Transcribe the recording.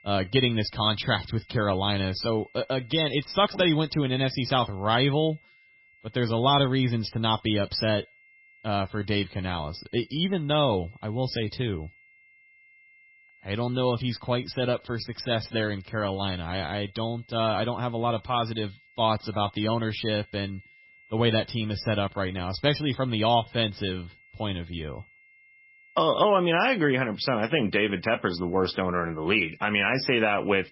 uh, getting this contract with Carolina. So again, it sucks that he went to an NFC South rival, but there's a lot of reasons to not be upset uh, for Dave Canales. Even though I will say too. I don't know if he's quite set up for success there in Carolina. I, I don't. Uh, I don't have a lot of positive thoughts about the ownership and the way that team is set up right now, especially from the offensive point of view. Oh, oh I mean, I agree 100. percent I think David Tepper is the worst owner in the league. I mean, I say that with.